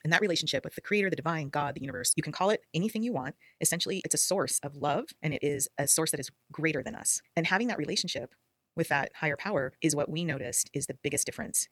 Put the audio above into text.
and that relationship with the creator the divine god the universe you can call it anything you want essentially it's a source of love and it is a source that is greater than us and having that relationship with that higher power, is what we noticed is the biggest difference